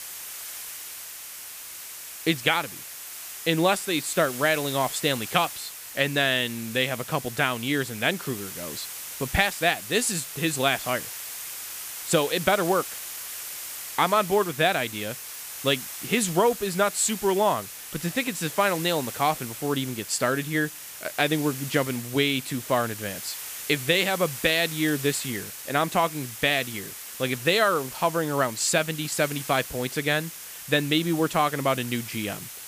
It's got to be. Unless they start rattling off Stanley Cups and then they have a couple down years and then Kruger goes. But past that, this is his last hire. So it better work. I'm on board with that idea. Like, his rope is not super long, but to think it's the final nail in the coffin before it even gets started here, I think we're jumping way too far in advance. If they have a bad year this year, and I'm talking bad year, like if they are hovering around 70, 75 points again, then maybe we're talking about a new GM